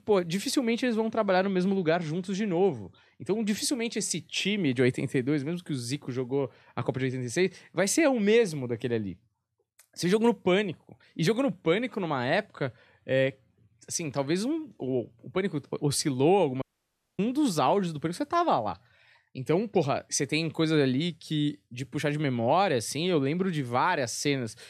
pô, dificilmente eles vão trabalhar no mesmo lugar juntos de novo. Então, dificilmente, esse time de 82, mesmo que o Zico jogou a Copa de 86, vai ser o mesmo daquele ali. Você jogou no pânico. E jogou no pânico numa época é assim, talvez um. O, o pânico oscilou algumas um dos áudios do pânico você estava lá. Então, porra, você tem coisas ali que, de puxar de memória, assim, eu lembro de várias cenas